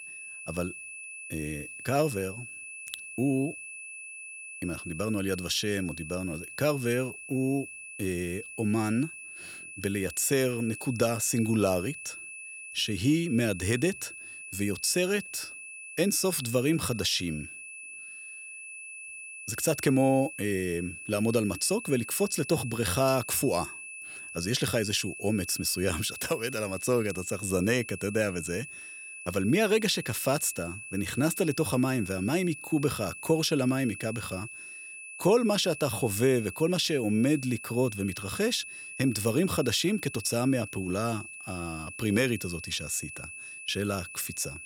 כן. כן. אבל uh, קרוור הוא, אם אנחנו דיברנו על יד ושם או דיברנו על זה, קרוור הוא uh, אומן, בלייצר נקודה סינגולרית שהיא מהדהדת ויוצרת אין סוף דברים חדשים. זה קצת כמו אה, לעמוד על מצוק ולקפוץ לתוך בריכה קפואה. אז יש לך איזשהו אומץ מסוים שאתה עומד על המצוק, אתה צריך לזנק, אתה יודע, וזה. אבל מהרגע שקפצת ונכנסת לתוך המים והמים היכו בך, הקור של המים היכה בך, כל מה שאתה חווה וכל מה שעומד לקרות ומתרחש הם דברים חדשים כתוצאה מהפעולה הפרימרית הזאת שעשית, של הקפיצה.